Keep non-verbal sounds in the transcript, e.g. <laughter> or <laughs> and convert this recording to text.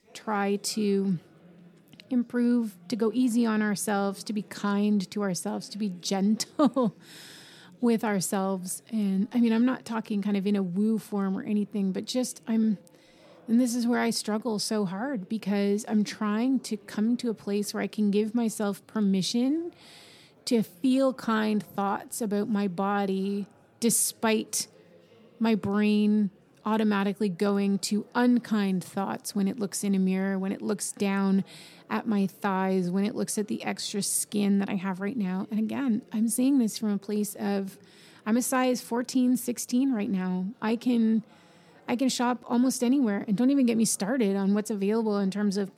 try to improve to go easy on ourselves to be kind to ourselves to be gentle <laughs> with ourselves and i mean i'm not talking kind of in a woo form or anything but just i'm and this is where I struggle so hard because I'm trying to come to a place where I can give myself permission to feel kind thoughts about my body despite my brain automatically going to unkind thoughts when it looks in a mirror, when it looks down at my thighs, when it looks at the extra skin that I have right now. And again, I'm seeing this from a place of I'm a size 14, 16 right now. I can i can shop almost anywhere and don't even get me started on what's available in terms of